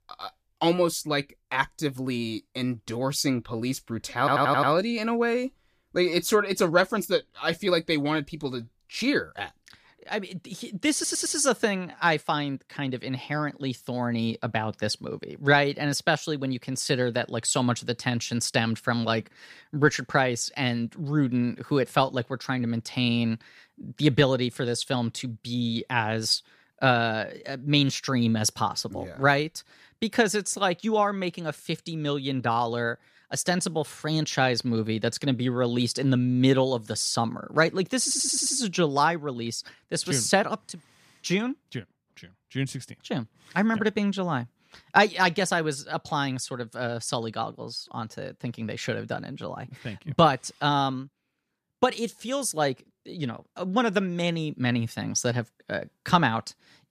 almost like actively endorsing police brutality in a way like it's sort of it's a reference that i feel like they wanted people to cheer at I mean, he, this is a thing I find kind of inherently thorny about this movie, right? And especially when you consider that, like, so much of the tension stemmed from like Richard Price and Rudin, who it felt like were trying to maintain the ability for this film to be as uh, mainstream as possible, yeah. right? Because it's like you are making a $50 million. Ostensible franchise movie that's going to be released in the middle of the summer, right? Like this is a July release. This was June. set up to June. June, June, June sixteenth. June. I remembered yep. it being July. I, I guess I was applying sort of uh, sully goggles onto it, thinking they should have done in July. Thank you. But um, but it feels like you know one of the many many things that have uh, come out.